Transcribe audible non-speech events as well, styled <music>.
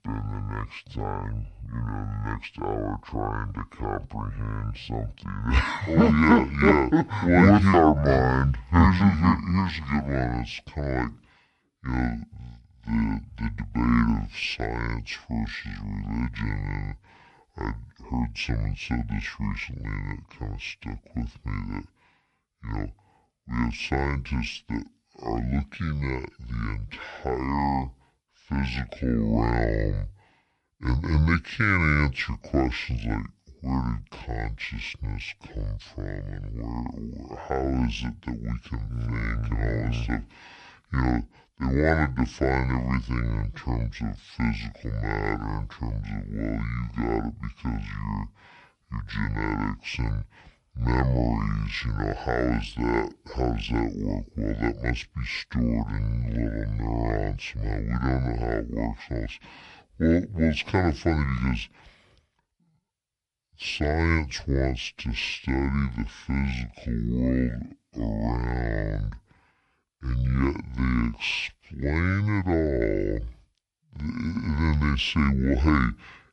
the next time you know the next hour trying to comprehend something. Oh yeah, yeah. Well, like, <laughs> with here, our mind, here's a, here, here's a good one. It's kind of like. You know the the debate of science versus religion, and I heard someone said this recently, and it kind of stuck with me that you know we have scientists that are looking at the entire physical realm, and and they can't answer questions like where did consciousness come from, and where, where how is it that we can mm-hmm. think and all this stuff. You know they want to define everything in terms of physical matter, in terms of well you got it because of your your genetics and memories. You know how is that how does that work? Well, that must be stored in little neurons somehow. We don't know how it works. And all this. Well, well, it's kind of funny because science wants to study the physical world around and yet they explain it all. and Then they say, well, Hey,